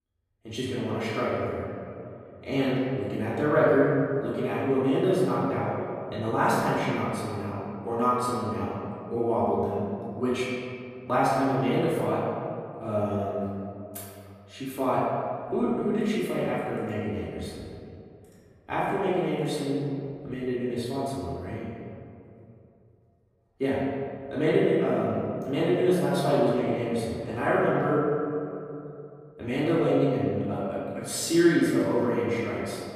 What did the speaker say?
and she's going to want to strike with her. And looking at their record, looking at who Amanda's knocked out and the last time she knocked someone out or knocked someone down or wobbled them, which last time Amanda fought, um she fought who who did she fight after Megan Anderson? After Megan Anderson, Amanda Nunes fought someone, right? Yeah. Amanda um Amanda Nunes' last fight was Megan Anderson and I remember Amanda landing a, a a series of overhand strikes